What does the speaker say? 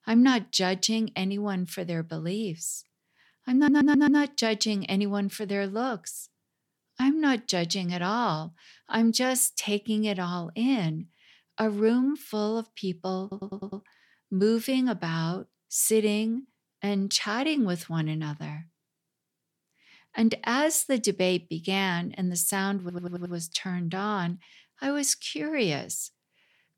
I'm not judging anyone for their beliefs. I'm not judging anyone for their looks. I'm not judging at all. I'm just taking it all in a room full of people moving about, sitting, and chatting with one another. And as the debate began and the sound was turned on, I was curious